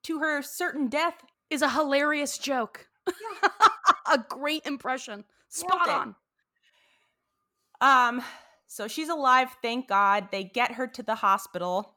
to her certain death is a hilarious joke. a great impression, spot yeah. on. Um, so she's alive, thank God. They get her to the hospital.